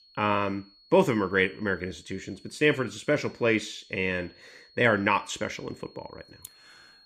Um, both of them are great American institutions, but Stanford is a special place, and they are not special in football right now.